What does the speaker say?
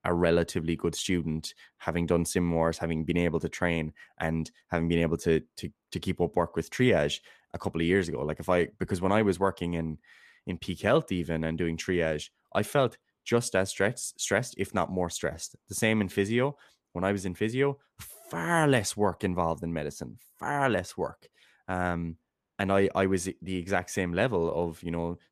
a relatively good student having done sim wars having been able to train and having been able to to to keep up work with triage a couple of years ago like if i because when i was working in in peak health, even and doing triage, I felt just as stressed, stressed, if not more stressed. The same in physio. When I was in physio, far less work involved in medicine, far less work. Um, and I, I was the exact same level of, you know,